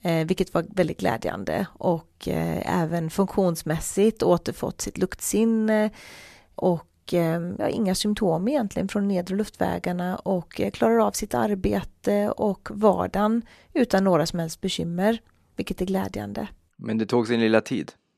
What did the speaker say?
vilket var väldigt glädjande och även funktionsmässigt återfått sitt luktsinne och ja, inga symptom egentligen från nedre luftvägarna och klarar av sitt arbete och vardagen utan några som helst bekymmer, vilket är glädjande. Men det tog sin lilla tid.